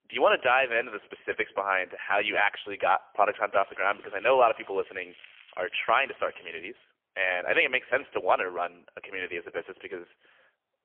Do you want to dive into the specifics behind how you actually got Product Hunt off the ground? Because I know a lot of people listening are trying to start communities, and I think it makes sense to want to run a community as a business because.